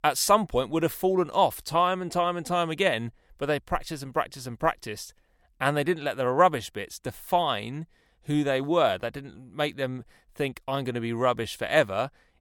at some point would have fallen off time and time and time again, but they practiced and practiced and practiced and they didn't let their rubbish bits define. Who they were. That didn't make them think I'm gonna be rubbish forever.